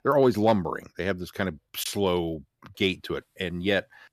they're always lumbering, they have this kind of slow gait to it. And yet,